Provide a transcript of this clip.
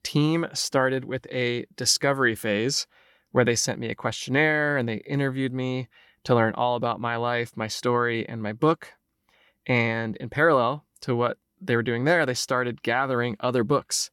team started with a discovery phase. Where they sent me a questionnaire and they interviewed me to learn all about my life, my story, and my book. And in parallel to what they were doing there, they started gathering other books